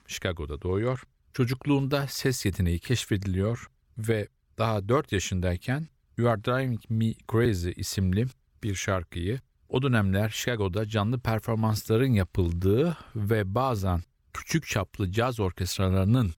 Chicago'da doğuyor. Çocukluğunda ses yeteneği keşfediliyor ve daha 4 yaşındayken You Are Driving Me Crazy isimli bir şarkıyı o dönemler Chicago'da canlı performansların yapıldığı ve bazen küçük çaplı caz orkestralarının